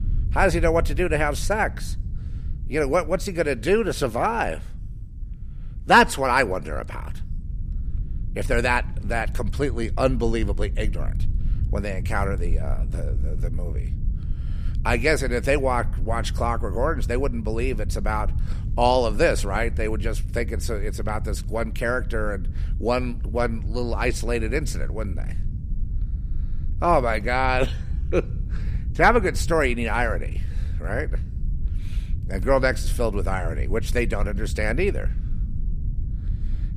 How does he know what to do to have sex? You know what, what's he going to do to survive? That's what I wonder about. If they're that that completely unbelievably ignorant when they encounter the uh, the, the the movie, I guess. And if they walk, watch Clockwork Orange, they wouldn't believe it's about all of this, right? They would just think it's a, it's about this one character and one one little isolated incident, wouldn't they? Oh my God. To have a good story, you need irony, right? And Girl Next is filled with irony, which they don't understand either.